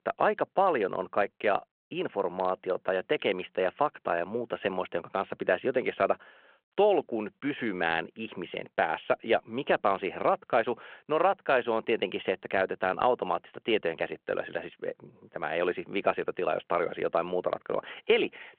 aika paljon on kaikkea informaatiota ja tekemistä ja faktaa ja muuta semmoista, jonka kanssa pitäisi jotenkin saada tolkun pysymään ihmisen päässä. Ja mikäpä on siihen ratkaisu? No ratkaisu on tietenkin se, että käytetään automaattista tietojen käsittelyä, sillä siis tämä ei olisi tila, jos tarjoaisi jotain muuta ratkaisua. Eli